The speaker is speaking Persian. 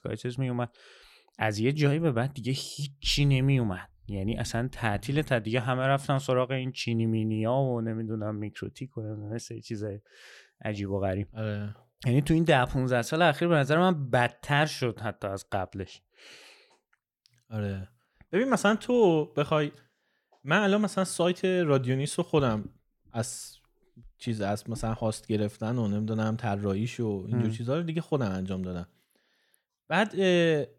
چیز میومد از یه جایی به بعد دیگه هیچی نمیومد یعنی اصلا تعطیل تا دیگه همه رفتن سراغ این چینی و نمیدونم میکروتیک و, و چیزای عجیب و غریب آه. یعنی تو این ده 15 سال اخیر به نظر من بدتر شد حتی از قبلش آره ببین مثلا تو بخوای من الان مثلا سایت رادیونیس رو خودم از چیز از مثلا هاست گرفتن و نمیدونم طراحیش و این دو چیزها رو دیگه خودم انجام دادم بعد